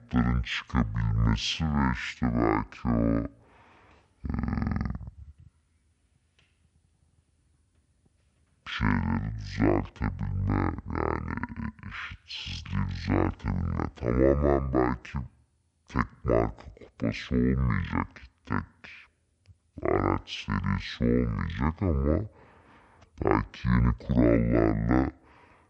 çıkabilmesi ve işte belki o şeyleri düzeltebilme yani eşitsizliği düzeltebilme tamamen belki tek marka kupası olmayacak tek araç serisi olmayacak ama belki yeni kurallarla